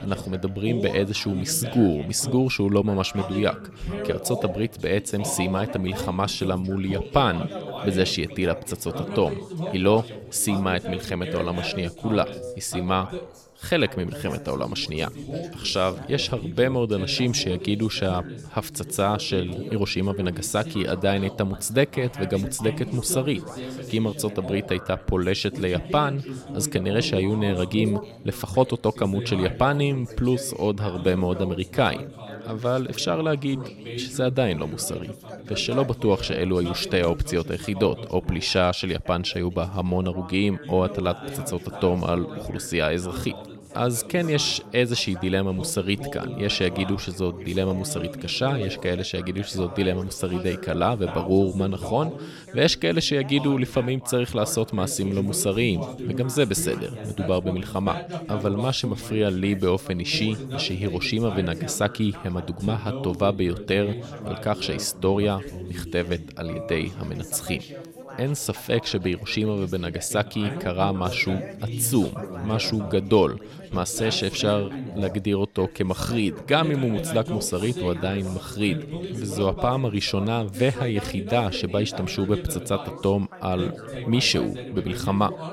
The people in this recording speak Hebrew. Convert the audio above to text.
אנחנו מדברים באיזשהו מסגור, מסגור שהוא לא ממש מדויק. כי ארצות הברית בעצם סיימה את המלחמה שלה מול יפן בזה שהיא הטילה פצצות אטום. היא לא סיימה את מלחמת העולם השנייה כולה, היא סיימה חלק ממלחמת העולם השנייה. עכשיו, יש הרבה מאוד אנשים שיגידו שה... הפצצה של אירושימה ונגסקי עדיין הייתה מוצדקת וגם מוצדקת מוסרית כי אם ארצות הברית הייתה פולשת ליפן אז כנראה שהיו נהרגים לפחות אותו כמות של יפנים פלוס עוד הרבה מאוד אמריקאים אבל אפשר להגיד שזה עדיין לא מוסרי ושלא בטוח שאלו היו שתי האופציות היחידות או פלישה של יפן שהיו בה המון הרוגים או הטלת פצצות אטום על אוכלוסייה אזרחית אז כן יש איזושהי דילמה מוסרית כאן, יש שיגידו שזאת דילמה מוסרית קשה, יש כאלה שיגידו שזאת דילמה מוסרית די קלה וברור מה נכון, ויש כאלה שיגידו לפעמים צריך לעשות מעשים לא מוסריים, וגם זה בסדר, מדובר במלחמה. אבל מה שמפריע לי באופן אישי זה שהירושימה ונגסקי הם הדוגמה הטובה ביותר על כך שההיסטוריה נכתבת על ידי המנצחים. אין ספק שבירושימה ובנגסקי קרה משהו עצום, משהו גדול, מעשה שאפשר להגדיר אותו כמחריד, גם אם הוא מוצדק מוסרית, הוא עדיין מחריד. וזו הפעם הראשונה והיחידה שבה השתמשו בפצצת אטום על מישהו במלחמה,